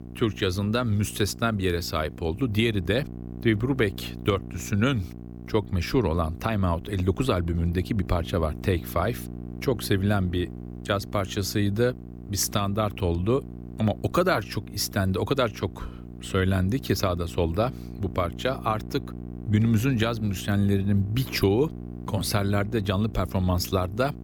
Türk yazından müstesna bir yere sahip oldu. Diğeri de Dave Brubeck dörtlüsünün çok meşhur olan Time Out 59 albümündeki bir parça var Take Five. Çok sevilen bir caz parçasıydı, bir standart oldu ama o kadar çok istendi, o kadar çok söylendi ki sağda solda bu parça artık günümüzün caz müzisyenlerinin birçoğu konserlerde canlı performanslarda